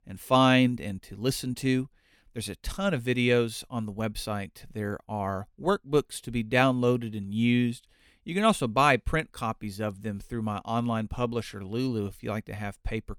and find and to listen to. There's a ton of videos on the website. There are workbooks to be downloaded and used. You can also buy print copies of them through my online publisher Lulu if you like to have paper